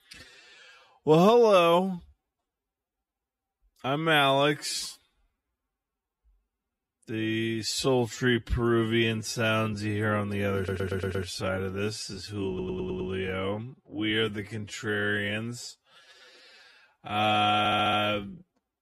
Well, hello. I'm Alex. The sultry Peruvian sounds you hear on the other side of this is Julio. We are the Contrarians. Uh,